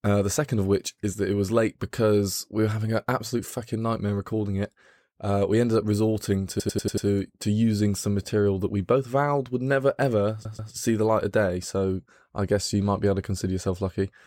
Uh, the second of which is that it was late because we were having an absolute fucking nightmare recording it. Uh, we ended up resorting to, to using some material that we both vowed would never ever see the light of day. So I guess you might be able to consider yourself lucky